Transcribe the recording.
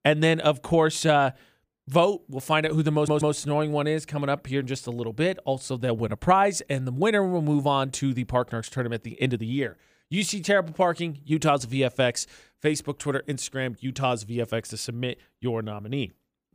And then of course, uh, Vote. We'll find out who the most annoying one is coming up here in just a little bit. Also, they'll win a prize, and the winner will move on to the Park Narcs tournament at the end of the year. You see terrible parking? Utah's VFX Facebook, Twitter, Instagram, Utah's VFX to submit your nominee.